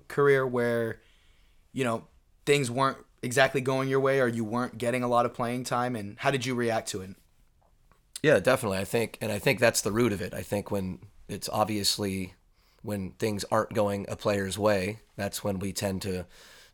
career where, you know, things weren't exactly going your way or you weren't getting a lot of playing time? And how did you react to it? Yeah, definitely. I think, and I think that's the root of it. I think when it's obviously. When things aren't going a player's way, that's when we tend to